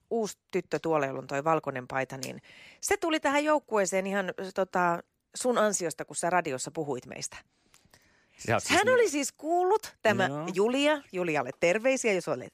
uusi tyttö tuolla on toi valkoinen paita niin se tuli tähän joukkueeseen ihan tota, sun ansiosta kun sä radiossa puhuit meistä. Hän, Jot, siis Hän niin. oli siis kuullut, tämä Joo. Julia. Julia, oli terveisiä, jos olet